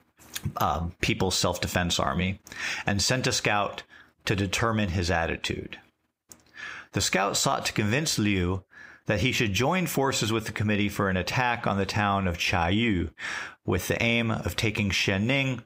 uh, People's Self-Defense Army, and sent a scout to determine his attitude. The scout sought to convince Liu that he should join forces with the committee for an attack on the town of Chayu, with the aim of taking Shening